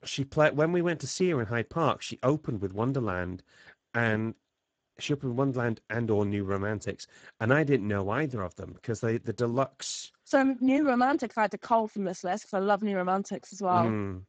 she play, when we went to see her in Hyde Park. She opened with Wonderland, and she opened Wonderland and or New Romantics, and I didn't know either of them because they the deluxe. So New Romantics, I had to call from this list because I love New Romantics as well. Mm.